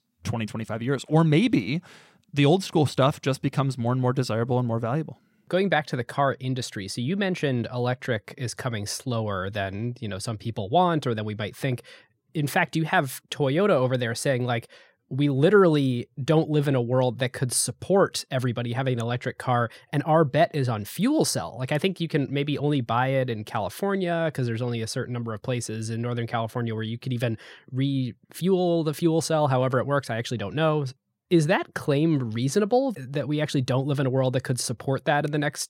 25 years. Or maybe the old school stuff just becomes more and more desirable and more valuable going back to the car industry so you mentioned electric is coming slower than you know some people want or than we might think in fact you have toyota over there saying like we literally don't live in a world that could support everybody having an electric car and our bet is on fuel cell like i think you can maybe only buy it in california because there's only a certain number of places in northern california where you could even refuel the fuel cell however it works i actually don't know is that claim reasonable that we actually don't live in a world that could support that in the next